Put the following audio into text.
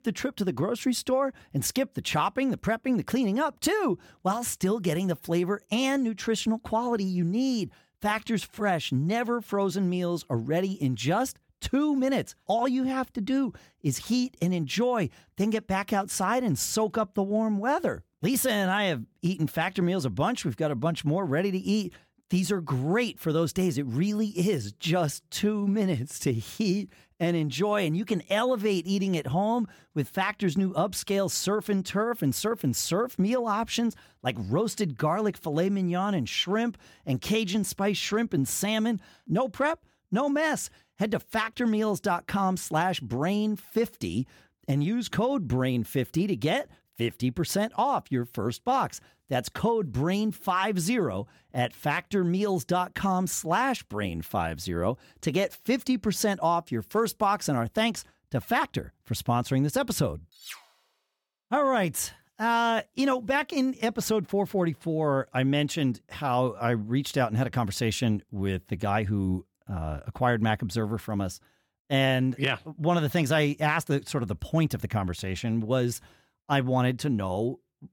the trip to the grocery store and skip the chopping, the prepping, the cleaning up too, while still getting the flavor and nutritional quality you need. Factor's fresh, never frozen meals are ready in just two minutes. All you have to do is heat and enjoy, then get back outside and soak up the warm weather. Lisa and I have eaten Factor meals a bunch. We've got a bunch more ready to eat these are great for those days it really is just two minutes to heat and enjoy and you can elevate eating at home with factor's new upscale surf and turf and surf and surf meal options like roasted garlic fillet mignon and shrimp and cajun spice shrimp and salmon no prep no mess head to factormeals.com slash brain50 and use code brain50 to get Fifty percent off your first box. That's code BRAIN five zero at FactorMeals dot slash BRAIN five zero to get fifty percent off your first box. And our thanks to Factor for sponsoring this episode. All right, uh, you know, back in episode four forty four, I mentioned how I reached out and had a conversation with the guy who uh, acquired Mac Observer from us, and yeah. one of the things I asked, that sort of the point of the conversation, was. I wanted to know